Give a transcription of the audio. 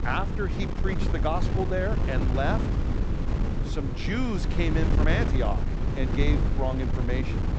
after he preached the gospel there and left, some Jews came in from Antioch and gave wrong information.